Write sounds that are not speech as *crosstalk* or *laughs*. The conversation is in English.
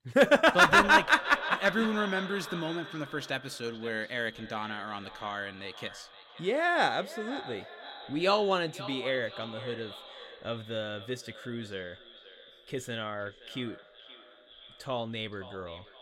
*laughs* but then like everyone remembers the moment from the first episode where eric and donna are on the car and they kiss yeah absolutely we all wanted to be eric on the hood of, of the vista cruiser kissing our cute tall neighbor girl